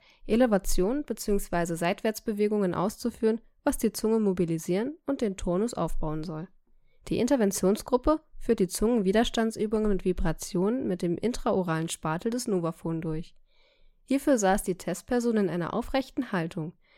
Elevation bzw. Seitwärtsbewegungen auszuführen, was die Zunge mobilisieren und den Turnus aufbauen soll. Die Interventionsgruppe führt die Zungenwiderstandsübungen und Vibrationen mit dem intraoralen Spatel des Novaphon durch. Hierfür saß die Testperson in einer aufrechten Haltung.